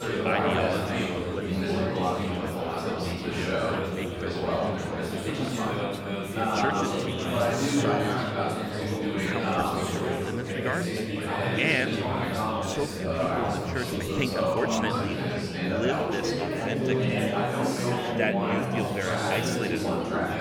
ideology about what does it mean to be human? They don't know how to make their way through the world with that. The church's teaching is so countercultural in this regard and so few people in the church I think unfortunately live this authentically that you feel very isolated in the world